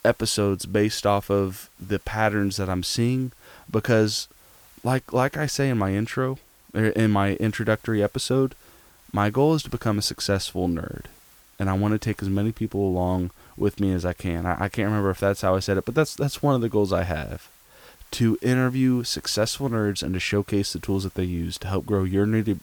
episodes based off of the patterns that i'm seeing because like, like i say in my intro in my introductory episode my goal is to become a successful nerd and i want to take as many people along with me as i can i, I can't remember if that's how i said it but that's, that's one of the goals i have to interview successful nerds and to showcase the tools that they use to help grow your nerdy,